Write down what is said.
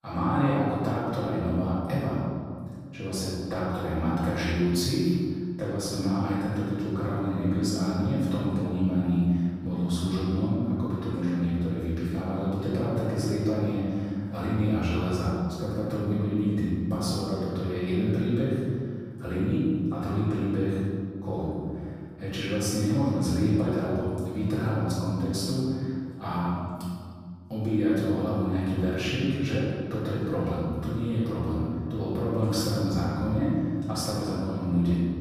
A Mária ako tá, ktorá je nová Eva, čo vlastne tá, ktorá je matka žijúcich, tak vlastne má aj tento titul Kráľovnej nebies, ale nie v tom ponímaní modlu služobnom, ako by to možno niektorí vypichávali, lebo to je práve také zliepanie hliny a železa. Skrátka to nebude nikdy pasovať, lebo to je jeden príbeh hliny, a druhý príbeh, kovu. He, čiže vlastne nemôžeme zliepať alebo vytrhávať z kontextu a obíjať o hlavu nejaký veršík, že toto je problém. To nie je problém. To bol problém v starom zákone a starozákonom ľudia,